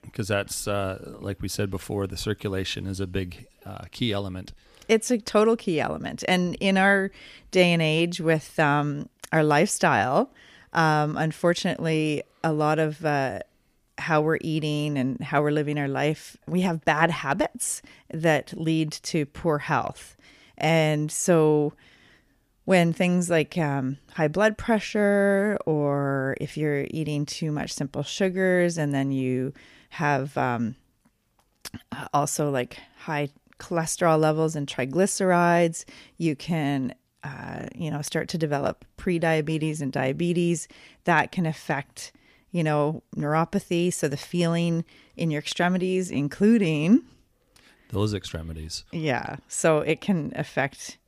because that's uh, like we said before the circulation is a big uh, key element. It's a total key element. And in our day and age with um, our lifestyle, um, unfortunately, a lot of uh, how we're eating and how we're living our life, we have bad habits that lead to poor health. And so, when things like um, high blood pressure, or if you're eating too much simple sugars, and then you have um, also like high. Cholesterol levels and triglycerides. You can, uh, you know, start to develop pre-diabetes and diabetes. That can affect, you know, neuropathy. So the feeling in your extremities, including those extremities. Yeah. So it can affect,